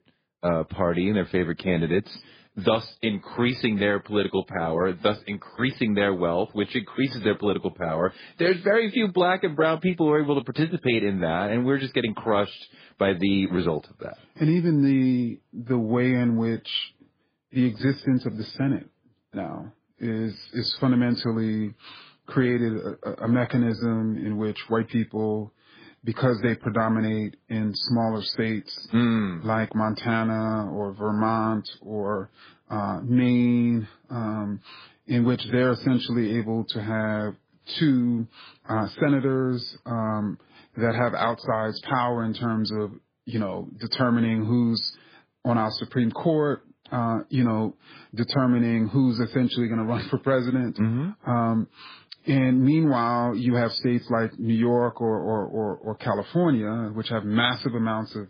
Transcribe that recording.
uh, party and their favorite candidates, thus increasing their political power, thus increasing their wealth, which increases their political power. There's very few black and brown people who are able to participate in that, and we're just getting crushed by the result of that and even the the way in which the existence of the Senate now. Is, is fundamentally created a, a mechanism in which white people, because they predominate in smaller states mm. like Montana or Vermont or uh, Maine, um, in which they're essentially able to have two uh, senators um, that have outsized power in terms of you know determining who's on our Supreme Court. Uh, you know, determining who's essentially going to run for president, mm-hmm. um, and meanwhile you have states like New York or or, or or California, which have massive amounts of